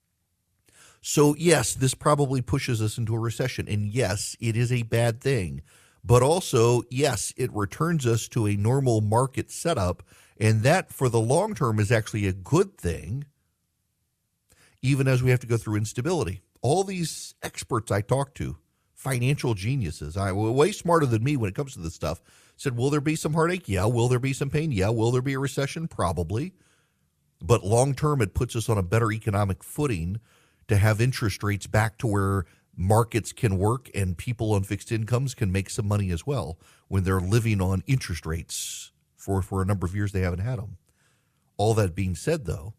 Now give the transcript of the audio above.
So, yes, this probably pushes us into a recession. And yes, it is a bad thing. But also, yes, it returns us to a normal market setup. And that for the long term is actually a good thing, even as we have to go through instability. All these experts I talked to, financial geniuses, I, way smarter than me when it comes to this stuff, said, Will there be some heartache? Yeah. Will there be some pain? Yeah. Will there be a recession? Probably. But long term, it puts us on a better economic footing to have interest rates back to where markets can work and people on fixed incomes can make some money as well when they're living on interest rates for, for a number of years they haven't had them. All that being said, though,